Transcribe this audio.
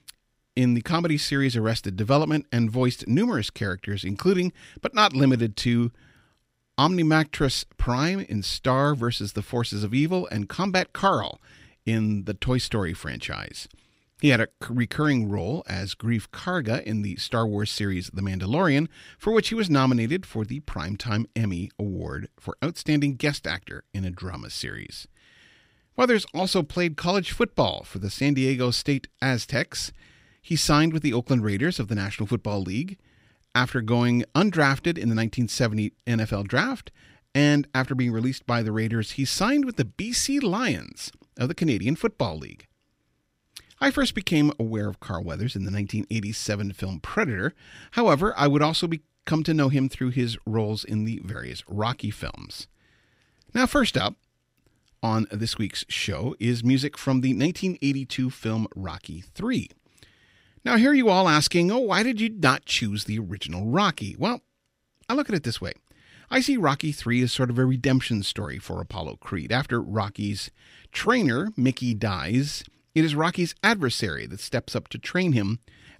in the comedy series arrested development and voiced numerous characters including but not limited to omnimatrix prime in star vs the forces of evil and combat carl in the toy story franchise he had a recurring role as grief karga in the star wars series the mandalorian for which he was nominated for the primetime emmy award for outstanding guest actor in a drama series Weathers also played college football for the San Diego State Aztecs. He signed with the Oakland Raiders of the National Football League. After going undrafted in the 1970 NFL Draft, and after being released by the Raiders, he signed with the BC Lions of the Canadian Football League. I first became aware of Carl Weathers in the 1987 film Predator. However, I would also be come to know him through his roles in the various Rocky films. Now, first up, on this week's show is music from the 1982 film Rocky 3. Now here are you all asking, "Oh, why did you not choose the original Rocky?" Well, I look at it this way. I see Rocky 3 as sort of a redemption story for Apollo Creed. After Rocky's trainer Mickey dies, it is Rocky's adversary that steps up to train him